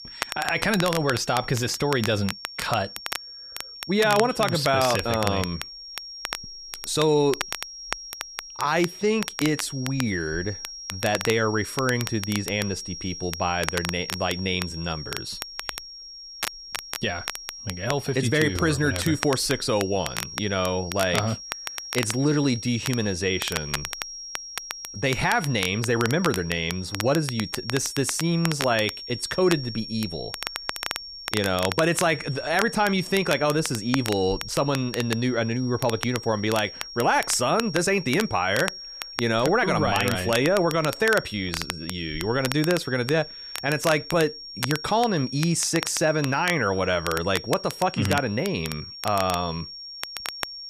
I, I kind of don't know where to stop, because this story doesn't cut. Well, yeah, some, I want to talk about... Specifically. Um, so, I think it's weird that they are referring to these amnesty people by their na- like names and numbers. Yeah. Like it's very or Prisoner or 24601, you know, like... Uh-huh. It's literally dehumanization. They have names. They remember their names. What is you? Ut- this this seems like it's coded to be evil, you know, but it's like every time you think like, oh, this is evil. Someone in the new a new Republic uniform be like, relax, son. This ain't the empire. You know, like, we're not going right, to mind right. Flay you. We're going to therapuse you. We're going to do this. We're going to do that. And it's like, but you're calling him E679 or whatever. Like, what the fuck? Mm-hmm. He's got a name. Um.